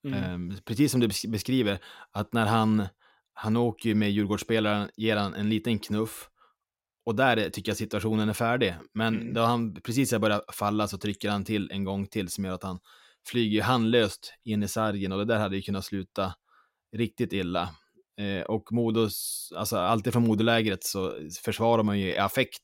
Eh, precis som du beskriver. Att när han... Han åker ju med Djurgårdsspelaren, ger han en liten knuff. Och där tycker jag situationen är färdig. Men då han precis har börjat falla så trycker han till en gång till som gör att han flyger handlöst in i sargen. Och det där hade ju kunnat sluta riktigt illa. Eh, och modus, alltså alltid från Modolägret så försvarar man ju affekt